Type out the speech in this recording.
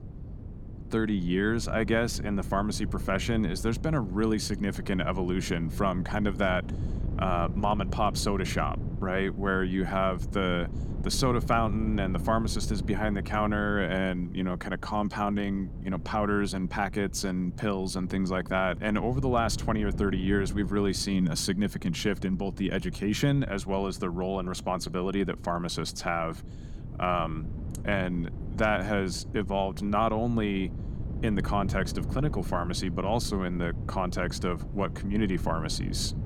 30 years, I guess, in the pharmacy profession is there's been a really significant evolution from kind of that uh, mom and pop soda shop, right? Where you have the, the soda fountain and the pharmacist is behind the counter, and you know, kind of compounding, you know, powders and packets and pills and things like that. And over the last twenty or thirty years, we've really seen a significant shift in both the education as well as the role and responsibility that pharmacists have, um, and that has evolved not only in the context of clinical pharmacy but also in the context of what community pharmacies